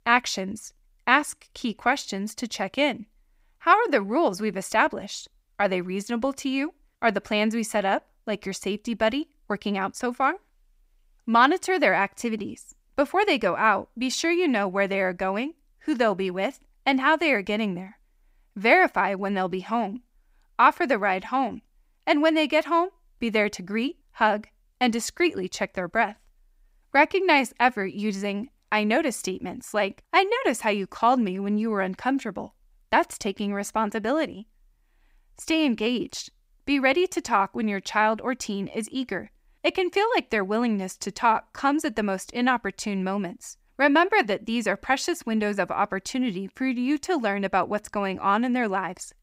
actions ask key questions to check in how are the rules we've established are they reasonable to you are the plans we set up like your safety buddy working out so far monitor their activities before they go out be sure you know where they are going who they'll be with, and how they are getting there. Verify when they'll be home. Offer the ride home, and when they get home, be there to greet, hug, and discreetly check their breath. Recognize effort using I notice statements like, I notice how you called me when you were uncomfortable. That's taking responsibility. Stay engaged. Be ready to talk when your child or teen is eager. It can feel like their willingness to talk comes at the most inopportune moments. Remember that these are precious windows of opportunity for you to learn about what's going on in their lives